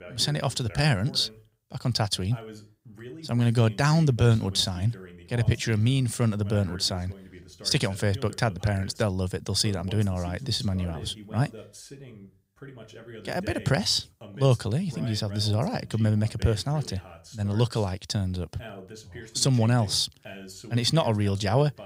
going to send it off to the parents, back on Tatooine. So I'm gonna go down the Burntwood sign, get a picture of me in front of the Burntwood sign. Stick it on Facebook. Tad the parents, they'll love it. They'll see that I'm doing all right. This is my new house, right? Get a bit of press locally. You think to yourself, this is all right. It could maybe make a personality, and then a lookalike turns up, oh. someone else, and it's not a real Jawa.